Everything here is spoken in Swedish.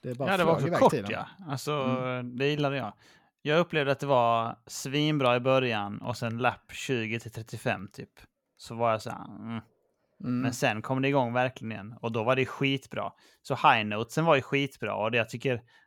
Det bara ja, det var för kort tiden. ja. Alltså, mm. Det gillade jag. Jag upplevde att det var svinbra i början och sen lapp 20-35 typ. Så var jag så här, mm. Mm. Men sen kom det igång verkligen igen och då var det skitbra. Så high notes var ju skitbra och det, jag tycker,